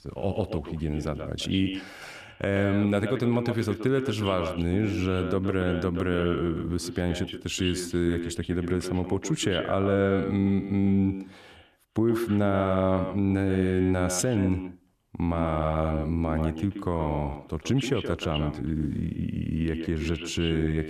o, o tą higienę zadbać. I em, dlatego ten motyw jest o tyle też ważny, że dobre, dobre wysypianie się to też jest jakieś takie dobre samopoczucie, ale mm, mm, wpływ na, na, na sen. Ma, ma nie tylko to, czym się otaczamy i, i, i jakie rzeczy,